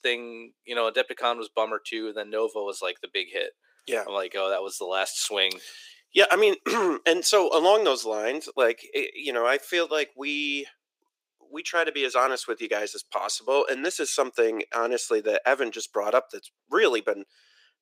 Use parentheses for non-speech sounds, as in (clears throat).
you know adepticon was bummer too and then nova was like the big hit yeah i'm like oh that was the last swing yeah i mean (clears throat) and so along those lines like it, you know i feel like we we try to be as honest with you guys as possible and this is something honestly that evan just brought up that's really been